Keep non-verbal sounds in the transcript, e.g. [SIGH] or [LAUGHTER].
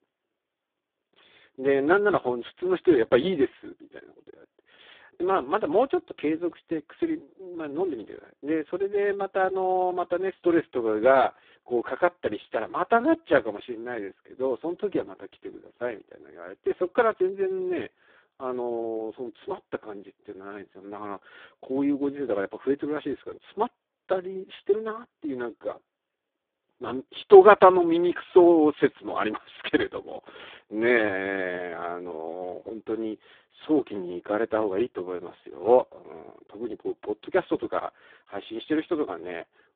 。でんなら普通の人よりやっぱりいいですみたいなこと言われてで、まあ、またもうちょっと継続して薬、まあ、飲んでみてください。でそれでまたあのまたねストレスとかがこうかかったりしたらまたなっちゃうかもしれないですけどその時はまた来てくださいみたいな言われてそこから全然ねあのー、その詰まっった感じってないんですよだからこういうご時世だからやっぱ増えてるらしいですけど詰まったりしてるなっていうなんか、ま、人型の耳くそ説もありますけれども [LAUGHS] ねえあのー、本当に早期に特にポッ,ポッドキャストとか配信してる人とかね